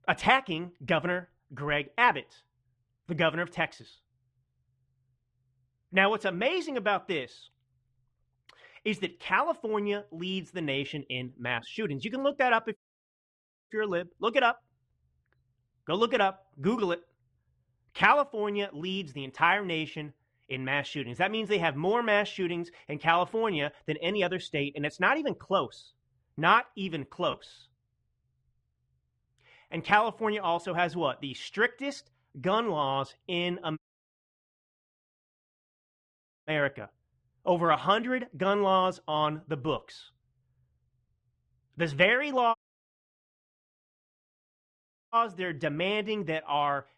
attacking Governor. Greg Abbott, the governor of Texas. Now, what's amazing about this is that California leads the nation in mass shootings. You can look that up if you're a lib. Look it up. Go look it up. Google it. California leads the entire nation in mass shootings. That means they have more mass shootings in California than any other state, and it's not even close. Not even close. And California also has what? The strictest gun laws in America. Over a hundred gun laws on the books. The very laws they're demanding that are